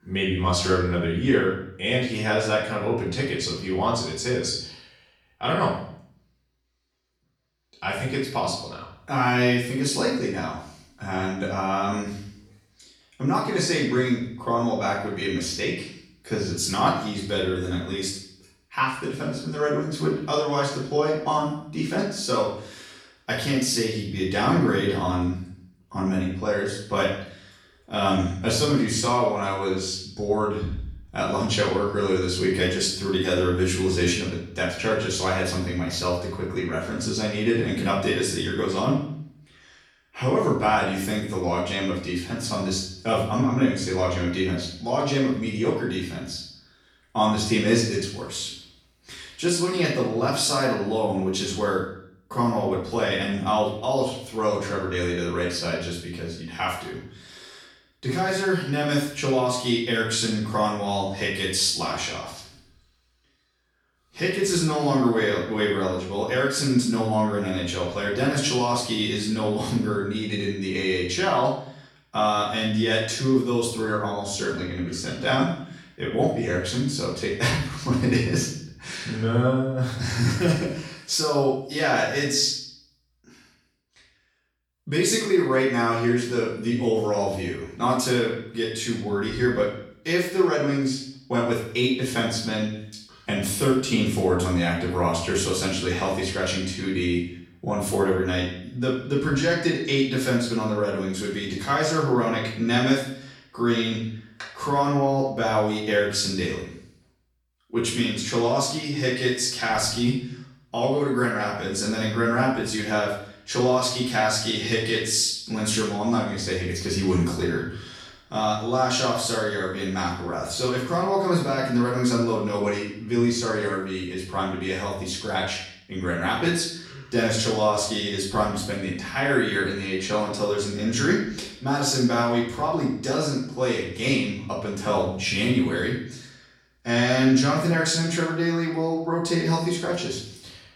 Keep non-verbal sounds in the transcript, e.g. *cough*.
maybe muster out another year. And he has that kind of open ticket, so if he wants it, it's his. I don't know. I think it's possible now. I think it's likely now, and um I'm not going to say bringing Cronwell back would be a mistake because it's not. He's better than at least half the defensemen the Red Wings would otherwise deploy on defense. So I can't say he'd be a downgrade on on many players. But um, as some of you saw when I was bored. At lunch at work earlier this week, I just threw together a visualization of a depth chart just so I had something myself to quickly reference as I needed and can update as the year goes on. However, bad you think the logjam of defense on this—of I'm, I'm not even say logjam of defense, logjam of mediocre defense on this team—is it's worse. Just looking at the left side alone, which is where Cronwell would play, and I'll I'll throw Trevor Daly to the right side just because you'd have to. DeKaiser, Nemeth, Choloski, Erickson, Cronwall, Hicketts, Lashoff. Hicketts is no longer wa- waiver eligible. Erickson's no longer an NHL player. Dennis Choloski is no longer needed in the AHL. Uh, and yet two of those three are almost certainly going to be sent down. It won't be Erickson, so take that for what it is. No. Nah. *laughs* so, yeah, it's... Basically, right now, here's the, the overall view. Not to get too wordy here, but if the Red Wings went with eight defensemen and 13 forwards on the active roster, so essentially healthy, scratching 2D, one forward every night, the the projected eight defensemen on the Red Wings would be DeKaiser, heronic, Nemeth, Green, Cronwall, Bowie, Erickson, Daly, which means Choloski, Hickets, Kasky, I'll go to Grand Rapids. And then in Grand Rapids, you'd have Chilosky, Kasky, Hicketts, Lindstrom. Well, I'm not even going to say Hickets because he wouldn't clear. Uh, Lash off Sari and McElrath. So if Cronwell comes back and the Red Wings unload nobody, Vili Saryarvey is primed to be a healthy scratch in Grand Rapids. Dennis Choloski is primed to spend the entire year in the AHL until there's an injury. Madison Bowie probably doesn't play a game up until January. And Jonathan Erickson and Trevor Daly will rotate healthy scratches.